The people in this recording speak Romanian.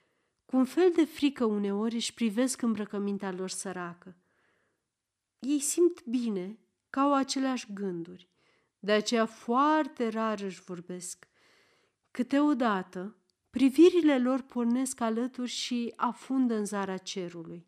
Cu un fel de frică uneori își privesc îmbrăcămintea lor săracă. Ei simt bine ca au aceleași gânduri, de aceea foarte rar își vorbesc. Câteodată, privirile lor pornesc alături și afundă în zara cerului.